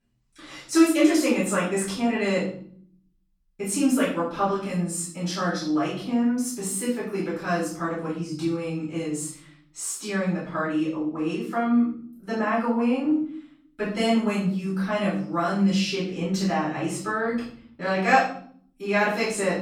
So it's interesting. It's like this candidate. It seems like Republicans in charge like him specifically because part of what he's doing is steering the party away from the MAGA wing. But then when you kind of run the ship into that iceberg, they're like, Oh, you gotta fix it.